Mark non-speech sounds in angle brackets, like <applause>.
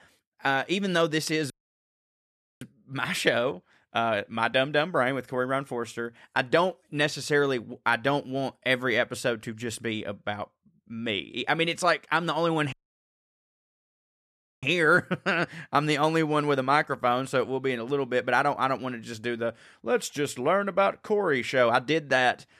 uh, even though this is my show uh, my dumb dumb brain with Corey Ron Forster. I don't necessarily I don't want every episode to just be about me. I mean it's like I'm the only one here. <laughs> I'm the only one with a microphone, so it will be in a little bit, but I don't I don't want to just do the let's just learn about Corey show. I did that